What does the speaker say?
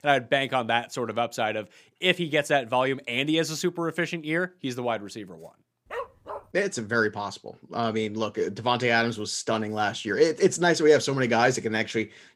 and i'd bank on that sort of upside of if he gets that volume and he has a super efficient year he's the wide receiver one it's very possible. I mean, look, Devontae Adams was stunning last year. It, it's nice that we have so many guys that can actually